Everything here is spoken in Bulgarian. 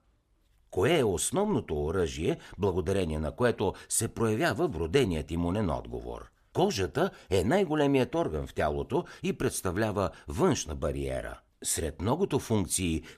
Кое е основното оръжие, благодарение на което се проявява вроденият имунен отговор? Кожата е най-големият орган в тялото и представлява външна бариера. Сред многото функции,